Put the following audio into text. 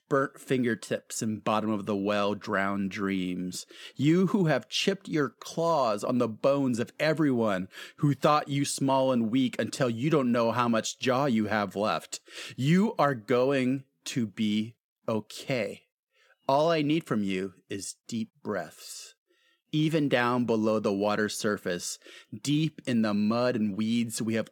burnt fingertips and bottom of the well drowned dreams, you who have chipped your claws on the bones of everyone who thought you small and weak until you don't know how much jaw you have left, you are going to be okay. All I need from you is deep breaths. Even down below the water surface, deep in the mud and weeds, we have